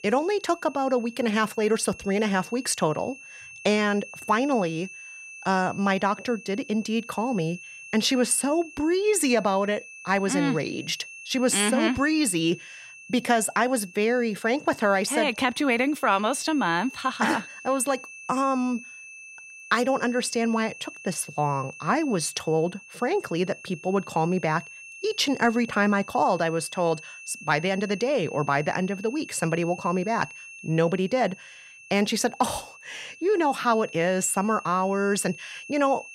it only took about a week and a half later, so three and a half weeks total, and finally, uh, my doctor did indeed call me, and she was so breezy about it. I was mm. enraged. She was mm-hmm. so breezy. Because I was very frank with her. I hey, said, I kept you waiting for almost a month. Ha-ha. I was like, um, I don't understand why it took this long. I was told, frankly, that people would call me back each and every time I called. I was told by the end of the day or by the end of the week, somebody will call me back. Nobody did. And she said, Oh, you know how it is, summer hours. And, you know,